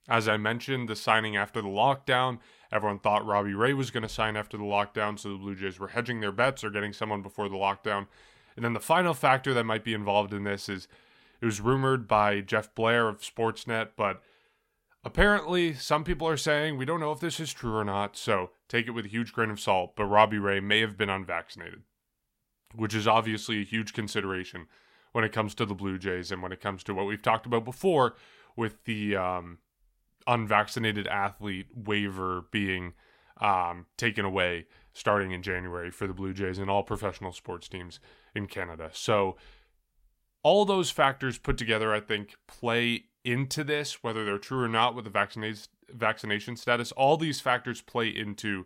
As I mentioned, the signing after the lockdown, everyone thought Robbie Ray was going to sign after the lockdown. So the Blue Jays were hedging their bets or getting someone before the lockdown. And then the final factor that might be involved in this is it was rumored by Jeff Blair of Sportsnet. But apparently, some people are saying, we don't know if this is true or not. So take it with a huge grain of salt. But Robbie Ray may have been unvaccinated, which is obviously a huge consideration when it comes to the Blue Jays and when it comes to what we've talked about before with the. Um, Unvaccinated athlete waiver being um, taken away starting in January for the Blue Jays and all professional sports teams in Canada. So, all those factors put together, I think, play into this, whether they're true or not with the vaccin- vaccination status. All these factors play into